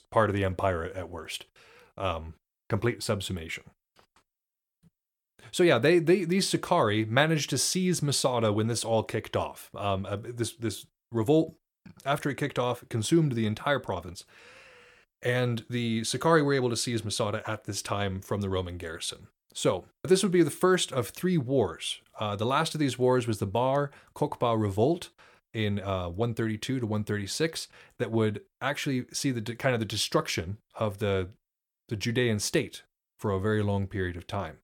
part of the empire at, at worst, um, complete subsummation. So, yeah, they, they these Sakari managed to seize Masada when this all kicked off. Um, uh, this, this revolt, after it kicked off, consumed the entire province. And the Sikari were able to seize Masada at this time from the Roman garrison. So this would be the first of three wars. Uh, the last of these wars was the Bar Kokhba revolt in uh, 132 to 136, that would actually see the de, kind of the destruction of the the Judean state for a very long period of time.